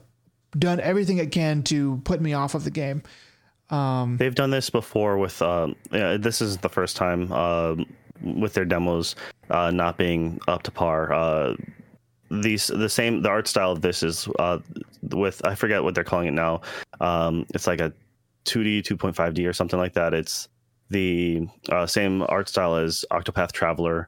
Done everything it can to put me off of the game. Um, They've done this before with uh, you know, this is not the first time uh, with their demos uh, not being up to par. Uh, these the same the art style of this is uh, with I forget what they're calling it now. Um, it's like a two D two point five D or something like that. It's the uh, same art style as Octopath Traveler. It's